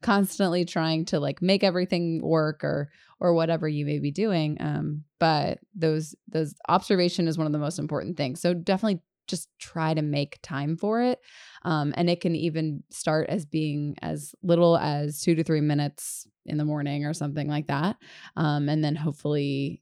constantly trying to like make everything work or or whatever you may be doing um but those those observation is one of the most important things. So definitely just try to make time for it. Um and it can even start as being as little as 2 to 3 minutes in the morning or something like that. Um and then hopefully